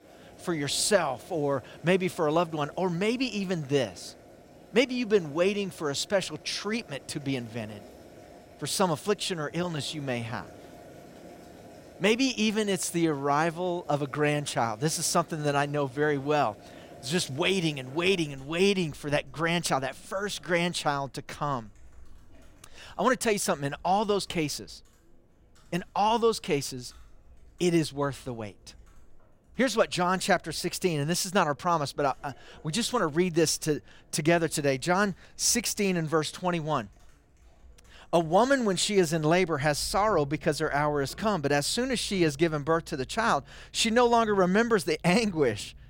for yourself or maybe for a loved one or maybe even this. Maybe you've been waiting for a special treatment to be invented for some affliction or illness you may have maybe even it's the arrival of a grandchild this is something that i know very well it's just waiting and waiting and waiting for that grandchild that first grandchild to come i want to tell you something in all those cases in all those cases it is worth the wait here's what john chapter 16 and this is not our promise but I, I, we just want to read this to, together today john 16 and verse 21 a woman, when she is in labor, has sorrow because her hour has come, but as soon as she has given birth to the child, she no longer remembers the anguish.